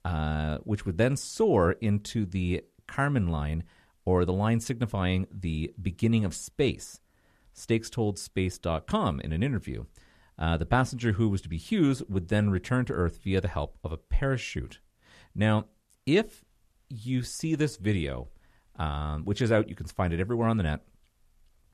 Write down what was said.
which would then soar into the Karman line, or the line signifying the beginning of space. Stakes told Space.com in an interview. Uh, the passenger who was to be Hughes would then return to Earth via the help of a parachute. Now, if you see this video, um, which is out, you can find it everywhere on the net